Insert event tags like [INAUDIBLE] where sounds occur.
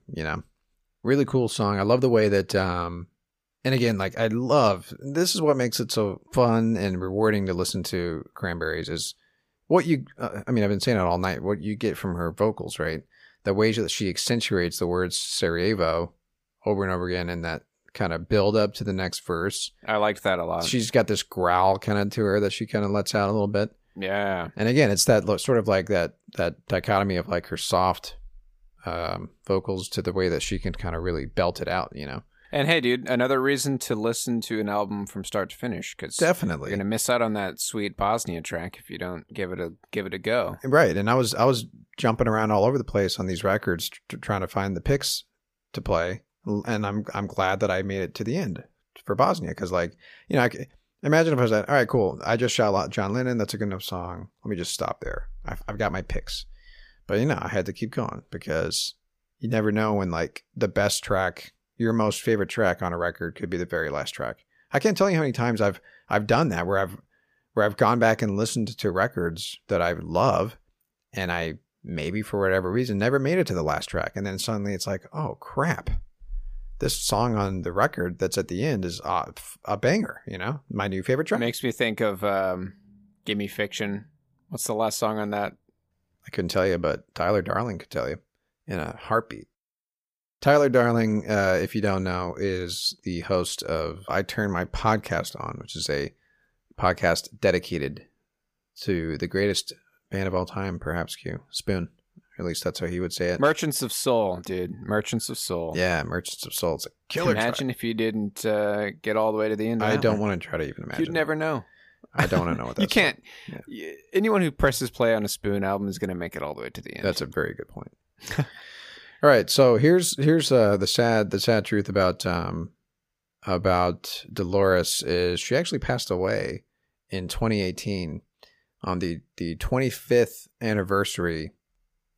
you know, really cool song. I love the way that um, and again, like I love this is what makes it so fun and rewarding to listen to Cranberries is what you. Uh, I mean, I've been saying it all night. What you get from her vocals, right? The ways that she accentuates the words Sarajevo over and over again in that kind of build up to the next verse. I like that a lot. She's got this growl kind of to her that she kind of lets out a little bit. Yeah. And again, it's that lo- sort of like that, that dichotomy of like her soft um vocals to the way that she can kind of really belt it out, you know. And hey, dude, another reason to listen to an album from start to finish cuz you're going to miss out on that sweet Bosnia track if you don't give it a give it a go. Right. And I was I was jumping around all over the place on these records t- t- trying to find the picks to play. And I'm I'm glad that I made it to the end for Bosnia because like, you know, I, imagine if I was like, all right, cool. I just shot a lot John Lennon, that's a good enough song. Let me just stop there. I've I've got my picks. But you know, I had to keep going because you never know when like the best track, your most favorite track on a record could be the very last track. I can't tell you how many times I've I've done that where I've where I've gone back and listened to records that I love and I maybe for whatever reason never made it to the last track and then suddenly it's like, oh crap. This song on the record that's at the end is off a banger. You know, my new favorite track. It makes me think of um, Gimme Fiction. What's the last song on that? I couldn't tell you, but Tyler Darling could tell you in a heartbeat. Tyler Darling, uh, if you don't know, is the host of I Turn My Podcast On, which is a podcast dedicated to the greatest band of all time, perhaps Q Spoon. At least that's how he would say it. Merchants of Soul, dude. Merchants of Soul. Yeah, Merchants of Soul. It's you imagine try. if you didn't uh, get all the way to the end. Of I album. don't want to try to even imagine. You'd that. never know. I don't want to know what that's [LAUGHS] you can't. Yeah. Anyone who presses play on a Spoon album is going to make it all the way to the end. That's a very good point. [LAUGHS] all right, so here's here's uh, the sad the sad truth about um, about Dolores is she actually passed away in 2018 on the the 25th anniversary.